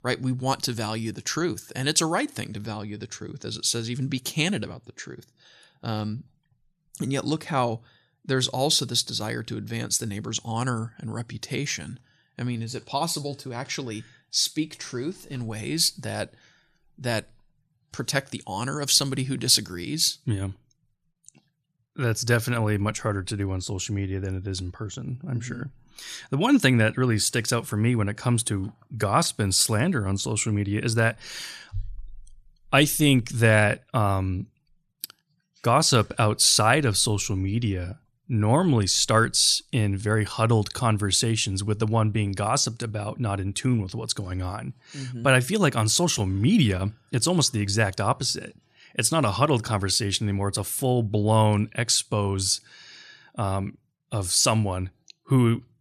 right, we want to value the truth. And it's a right thing to value the truth, as it says, even be candid about the truth. Um, and yet, look how there's also this desire to advance the neighbor's honor and reputation. I mean, is it possible to actually speak truth in ways that that protect the honor of somebody who disagrees yeah that's definitely much harder to do on social media than it is in person i'm sure the one thing that really sticks out for me when it comes to gossip and slander on social media is that i think that um, gossip outside of social media Normally starts in very huddled conversations with the one being gossiped about not in tune with what's going on, mm-hmm. but I feel like on social media it's almost the exact opposite. It's not a huddled conversation anymore. It's a full blown expose um, of someone who